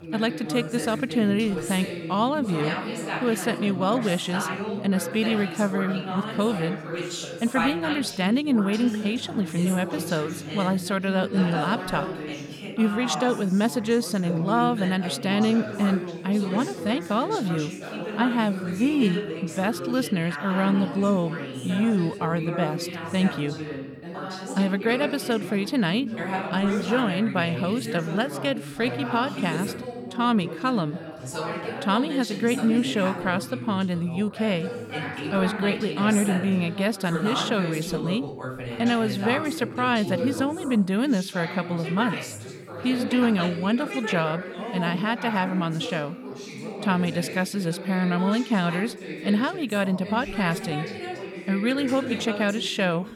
I'd like to take this opportunity to thank all of you who have sent me well wishes and a speedy recovery with COVID, and for being understanding and waiting patiently for new episodes while I sorted out the new laptop. You've reached out with messages sending love and understanding, and I want to thank all of you. I have the best listeners around the globe. You are the best. Thank you. I have a great episode for you tonight. I am joined by host of Let's Get Freaky Podcast, Tommy Cullum. Tommy has a great new show across the pond in the UK. I was greatly honored in being a guest on his show recently, and I was very surprised that he's only been doing this for a couple of months. He's doing a wonderful job, and I had to have him on the show. Tommy discusses his paranormal encounters and how he got into podcasting. I really hope you check out his show